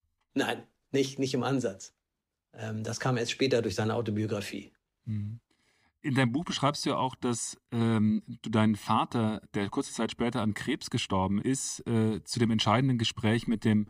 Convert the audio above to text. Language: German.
Nein, nicht nicht im Ansatz. Das kam erst später durch seine Autobiografie. Mhm. In deinem Buch beschreibst du ja auch, dass ähm, du deinen Vater, der kurze Zeit später an Krebs gestorben ist, äh, zu dem entscheidenden Gespräch mit dem